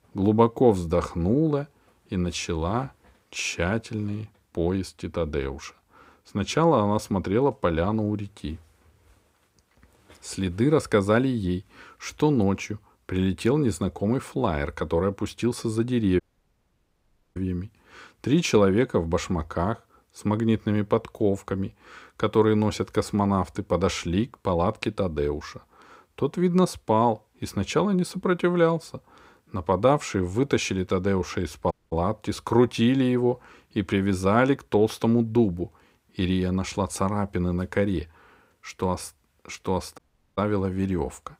Глубоко вздохнула и начала. Тщательный поезд Тадеуша. Сначала она смотрела поляну у реки. Следы рассказали ей, что ночью прилетел незнакомый флаер, который опустился за деревьями. Три человека в башмаках с магнитными подковками, которые носят космонавты, подошли к палатке Тадеуша. Тот видно спал и сначала не сопротивлялся. Нападавшие вытащили Тадеуша из палатки, скрутили его и привязали к толстому дубу. Ирия нашла царапины на коре, что, ост... что оставила веревка.